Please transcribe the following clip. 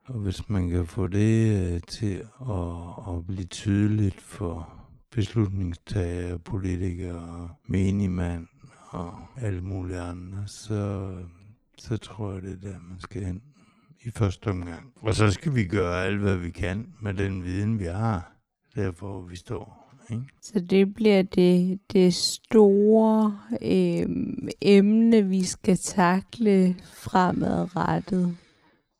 Og hvis man kan få det til at, at blive tydeligt for beslutningstagere, politikere, menigmand og alle mulige andre, så, så tror jeg, det er der, man skal hen i første omgang. Og så skal vi gøre alt, hvad vi kan med den viden, vi har, der hvor vi står. Ikke? Så det bliver det, det store øh, emne, vi skal takle fremadrettet?